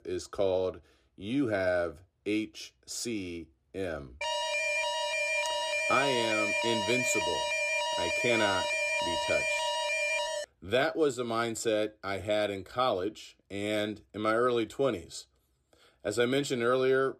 is called You Have HCM. I am invincible, I cannot be touched. That was the mindset I had in college and in my early 20s. As I mentioned earlier,